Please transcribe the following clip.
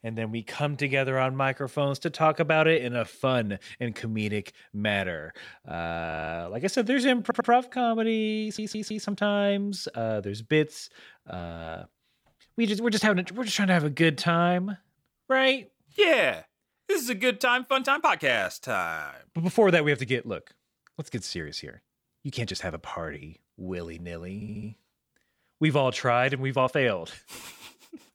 and then we come together on microphones to talk about it in a fun and comedic manner. Uh, like I said there's improv comedy sometimes uh, there's bits uh, we just we're just having a, we're just trying to have a good time right Yeah. This is a good time fun time podcast time. But before that we have to get look. Let's get serious here. You can't just have a party willy-nilly. We've all tried and we've all failed.